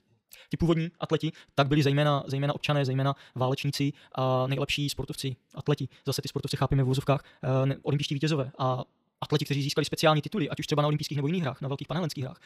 Ty původní atleti tak byli zejména, zejména občané, zejména válečníci a nejlepší sportovci, atleti. Zase ty sportovci chápeme v vozovkách olympiští vítězové a atleti, kteří získali speciální tituly, ať už třeba na olympijských nebo jiných hrách, na velkých panelenských hrách,